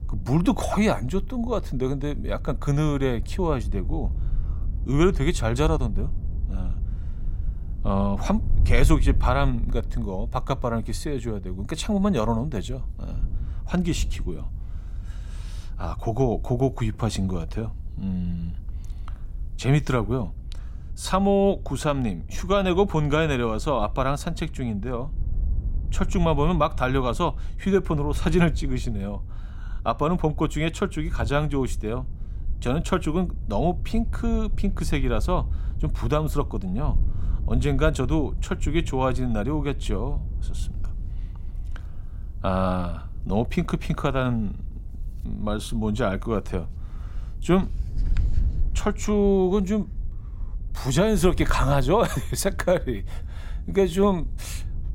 그 물도 거의 안 줬던 것 같은데 근데 약간 그늘에 키워야지 되고 의외로 되게 잘 자라던데요. 어 환, 계속 이제 바람 같은 거 바깥 바람 이렇게 쐬어줘야 되고 그니까 창문만 열어 놓으면 되죠. 어, 환기시키고요. 아 그거 그거 구입하신 것 같아요. 음. 재밌더라고요. 3593님, 휴가 내고 본가에 내려와서 아빠랑 산책 중인데요. 철쭉만 보면 막 달려가서 휴대폰으로 사진을 찍으시네요. 아빠는 봄꽃 중에 철쭉이 가장 좋으시대요. 저는 철쭉은 너무 핑크핑크 색이라서 좀 부담스럽거든요. 언젠간 저도 철쭉이 좋아지는 날이 오겠죠. 습니다 아, 너무 핑크핑크하다는 말씀 뭔지 알것 같아요. 좀 철쭉은 좀 부자연스럽게 강하죠 색깔이 그러니까 좀 네,